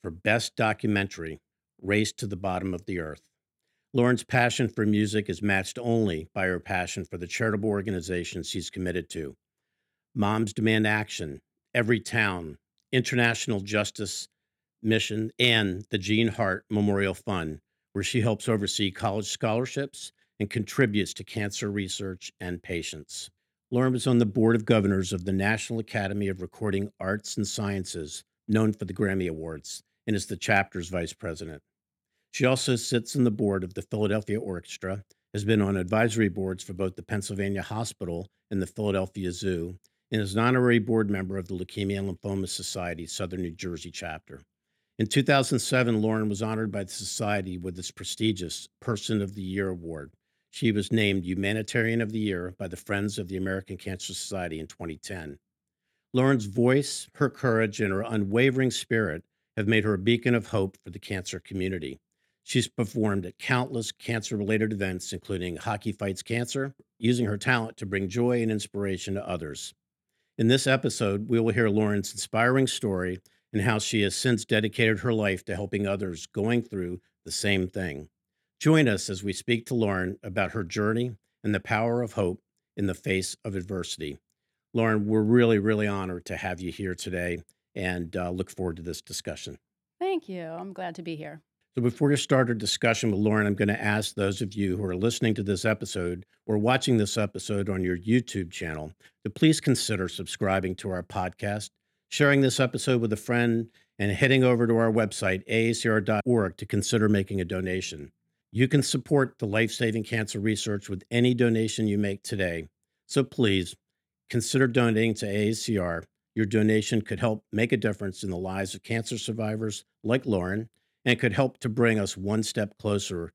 Best Documentary raced to the bottom of the earth. lauren's passion for music is matched only by her passion for the charitable organizations she's committed to. moms demand action, every town, international justice mission, and the jean hart memorial fund, where she helps oversee college scholarships and contributes to cancer research and patients. lauren is on the board of governors of the national academy of recording arts and sciences, known for the grammy awards, and is the chapter's vice president. She also sits on the board of the Philadelphia Orchestra, has been on advisory boards for both the Pennsylvania Hospital and the Philadelphia Zoo, and is an honorary board member of the Leukemia and Lymphoma Society Southern New Jersey Chapter. In 2007, Lauren was honored by the Society with its prestigious Person of the Year Award. She was named Humanitarian of the Year by the Friends of the American Cancer Society in 2010. Lauren's voice, her courage, and her unwavering spirit have made her a beacon of hope for the cancer community. She's performed at countless cancer related events, including Hockey Fights Cancer, using her talent to bring joy and inspiration to others. In this episode, we will hear Lauren's inspiring story and how she has since dedicated her life to helping others going through the same thing. Join us as we speak to Lauren about her journey and the power of hope in the face of adversity. Lauren, we're really, really honored to have you here today and uh, look forward to this discussion. Thank you. I'm glad to be here. So, before we start our discussion with Lauren, I'm going to ask those of you who are listening to this episode or watching this episode on your YouTube channel to please consider subscribing to our podcast, sharing this episode with a friend, and heading over to our website, AACR.org, to consider making a donation. You can support the life saving cancer research with any donation you make today. So, please consider donating to AACR. Your donation could help make a difference in the lives of cancer survivors like Lauren. And could help to bring us one step closer